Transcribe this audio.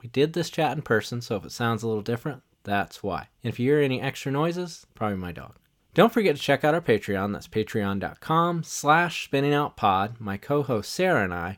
did this chat in person, so if it sounds a little different, that's why. And If you hear any extra noises, probably my dog. Don't forget to check out our Patreon, that's patreon.com/spinningoutpod. My co-host Sarah and I